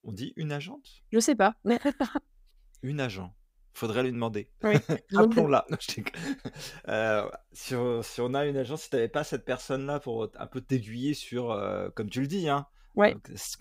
on dit une agente Je sais pas. une agente Faudrait lui demander. Rappelons-la. Oui. Ah, oui. euh, si, si on a une agence, si tu n'avais pas cette personne-là pour un peu t'aiguiller sur, euh, comme tu le dis, hein, ouais.